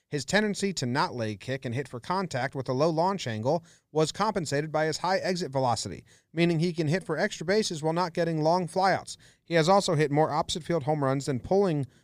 His tendency to not leg kick and hit for contact with a low launch angle was compensated by his high exit velocity, meaning he can hit for extra bases while not getting long flyouts. He has also hit more opposite field home runs than pulling